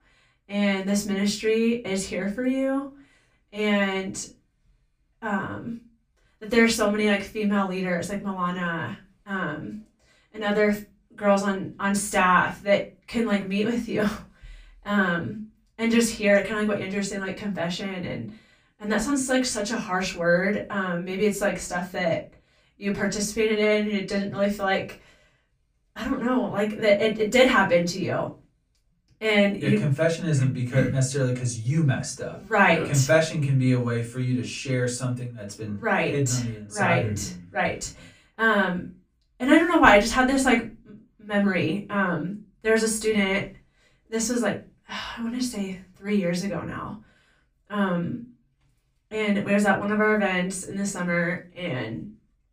and this ministry is here for you and um that there are so many like female leaders like Milana, um and other girls on on staff that can like meet with you. Um and just hear it kind of like what andrew was saying like confession and and that sounds like such a harsh word um, maybe it's like stuff that you participated in and it didn't really feel like i don't know like that it, it did happen to you and yeah, you, confession isn't because necessarily because you messed up right yeah. confession can be a way for you to share something that's been right. Hidden on the inside right of you. right right um, right and i don't know why i just had this like memory um, there was a student this was like i want to say three years ago now um, and we was at one of our events in the summer and